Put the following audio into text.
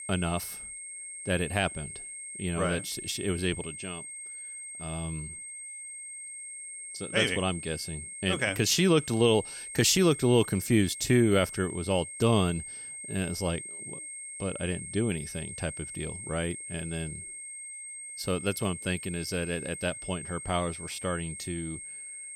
enough that it happened you know it right. it was able to jump um so that's maybe. what i'm guessing and Okay. because she looked a little because she looked a little confused too after it was all done and it's like w- but i didn't do anything type of deal right and then so that's what i'm thinking is that at, at that point her powers were starting to